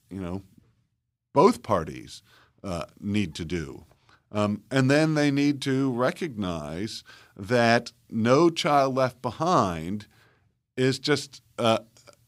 you know. Both parties uh, need to do, um, and then they need to recognize that no child left behind is just. Uh,